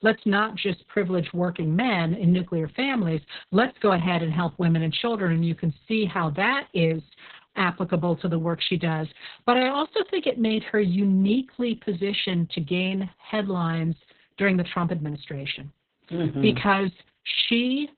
Let's not just privilege working men in nuclear families, let's go ahead and help women and children. And you can see how that is applicable to the work she does but i also think it made her uniquely positioned to gain headlines during the trump administration mm-hmm. because she